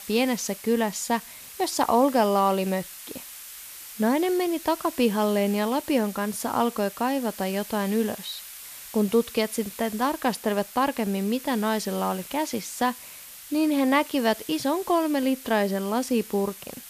pienessä kylässä, jossa Olgalla oli mökki. Nainen meni takapihalleen ja Lapion kanssa alkoi kaivata jotain ylös. Kun tutkijat sitten tarkastelivat tarkemmin, mitä naisella oli käsissä, niin he näkivät ison kolme litraisen lasipurkin.